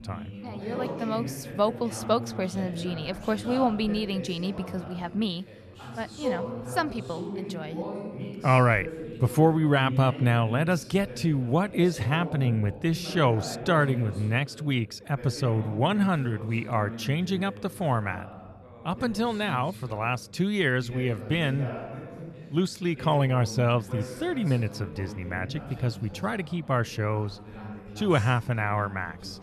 time. Yeah, you're like the most vocal spokesperson of Genie. Of course, we won't be needing Genie because we have me. But, you know, some people enjoy it. All right. Before we wrap up now, let us get to what is happening with this show starting with next week's episode 100. We are changing up the format. Up until now, for the last two years, we have been loosely calling ourselves the 30 minutes of Disney Magic because we try to keep our shows to a half an hour max.